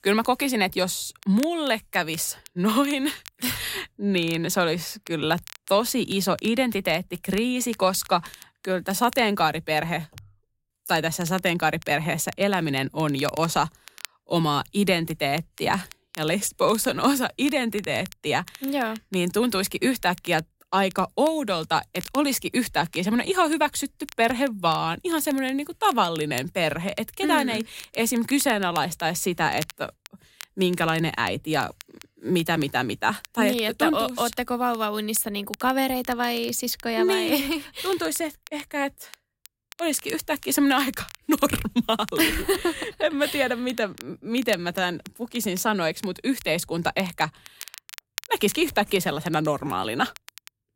kyllä mä kokisin, että jos mulle kävisi noin, niin se olisi kyllä tosi iso identiteettikriisi, koska kyllä tämä sateenkaariperhe, tai tässä sateenkaariperheessä eläminen on jo osa omaa identiteettiä, ja Lesbos on osa identiteettiä, Joo. niin tuntuisikin yhtäkkiä aika oudolta, että olisikin yhtäkkiä semmoinen ihan hyväksytty perhe vaan, ihan semmoinen niin tavallinen perhe. Että ketään mm. ei esimerkiksi kyseenalaistaisi sitä, että minkälainen äiti ja mitä, mitä, mitä? Tai niin, että tuntuis... o- ootteko vauva-unissa niinku kavereita vai siskoja? Niin, vai? tuntuisi et, ehkä, että olisikin yhtäkkiä semmoinen aika normaali. en mä tiedä, miten, miten mä tämän pukisin sanoiksi, mutta yhteiskunta ehkä näkisikin yhtäkkiä sellaisena normaalina.